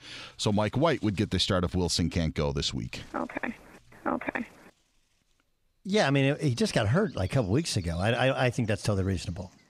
so Mike White would get the start if Wilson can't go this week. Okay. Okay. Yeah, I mean he just got hurt like a couple weeks ago. I I, I think that's totally reasonable.